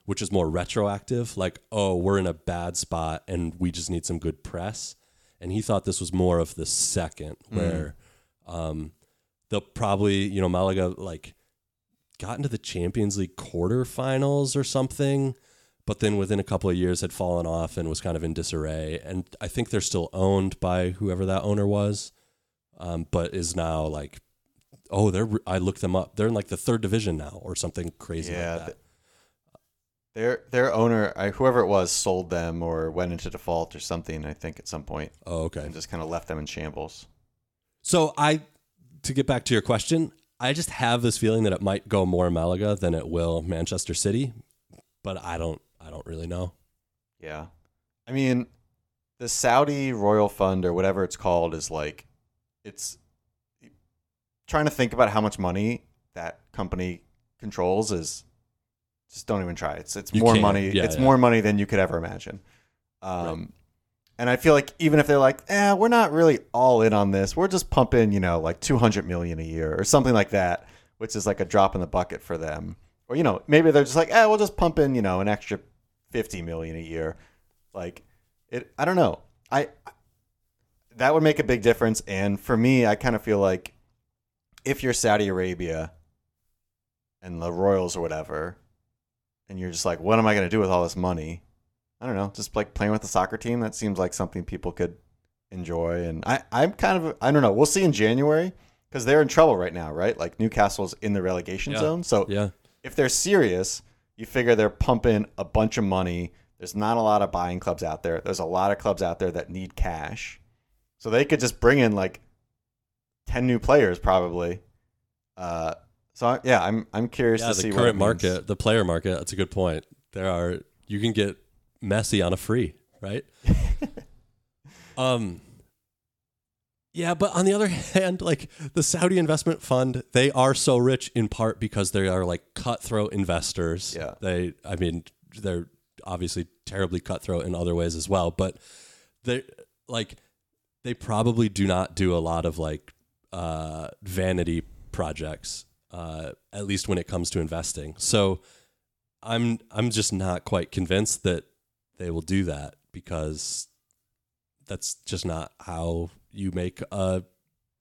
which is more retroactive. Like, oh, we're in a bad spot and we just need some good press. And he thought this was more of the second mm. where um, they'll probably, you know, Malaga like got into the Champions League quarterfinals or something, but then within a couple of years had fallen off and was kind of in disarray. And I think they're still owned by whoever that owner was, um, but is now like. Oh, they're. I looked them up. They're in like the third division now, or something crazy. Yeah. Like their their owner, I, whoever it was, sold them or went into default or something. I think at some point. Oh, Okay. And just kind of left them in shambles. So I, to get back to your question, I just have this feeling that it might go more Malaga than it will Manchester City, but I don't. I don't really know. Yeah. I mean, the Saudi Royal Fund or whatever it's called is like, it's trying to think about how much money that company controls is just don't even try it's it's you more can, money yeah, it's yeah. more money than you could ever imagine um right. and i feel like even if they're like eh we're not really all in on this we're just pumping you know like 200 million a year or something like that which is like a drop in the bucket for them or you know maybe they're just like eh we'll just pump in you know an extra 50 million a year like it i don't know i that would make a big difference and for me i kind of feel like if you're Saudi Arabia and the Royals or whatever, and you're just like, What am I gonna do with all this money? I don't know, just like playing with the soccer team, that seems like something people could enjoy. And I I'm kind of I don't know. We'll see in January, because they're in trouble right now, right? Like Newcastle's in the relegation yeah. zone. So yeah. if they're serious, you figure they're pumping a bunch of money. There's not a lot of buying clubs out there. There's a lot of clubs out there that need cash. So they could just bring in like 10 new players, probably. Uh, so, I, yeah, I'm, I'm curious yeah, to see The current what market, means. the player market, that's a good point. There are, you can get messy on a free, right? um, yeah, but on the other hand, like the Saudi investment fund, they are so rich in part because they are like cutthroat investors. Yeah. They, I mean, they're obviously terribly cutthroat in other ways as well, but they, like, they probably do not do a lot of like, uh vanity projects uh at least when it comes to investing so i'm i'm just not quite convinced that they will do that because that's just not how you make uh